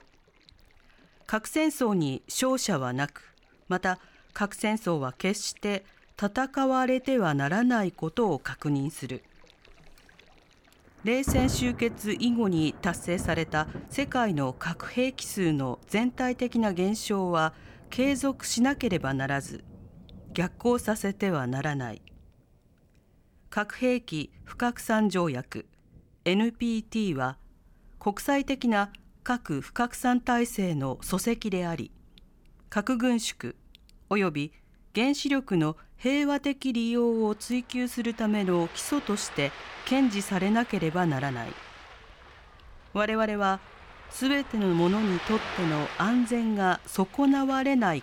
核戦争に勝者はなくまた核戦争は決して戦われてはならないことを確認する冷戦終結以後に達成された世界の核兵器数の全体的な減少は継続しなければならず、逆行させてはならない。核兵器不拡散条約、NPT は国際的な核不拡散体制の礎石であり、核軍縮及び原子力の平和的利用を追求するための基礎として堅持されれなななければならない我々は全てのものにとっての安全が損なわれない